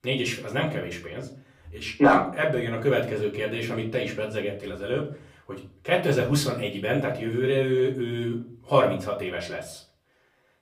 Négy és az nem kevés pénz, és nem. ebből jön a következő kérdés, amit te is pedzegettél az előbb, hogy 2021-ben, tehát jövőre ő, ő 36 éves lesz.